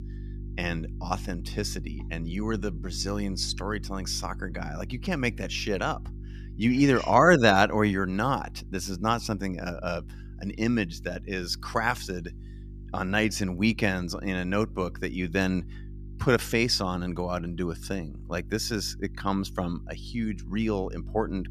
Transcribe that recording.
and authenticity and you were the brazilian storytelling soccer guy like you can't make that shit up you either are that or you're not this is not something a uh, uh, an image that is crafted on nights and weekends in a notebook that you then Put a face on and go out and do a thing. Like this is, it comes from a huge, real, important,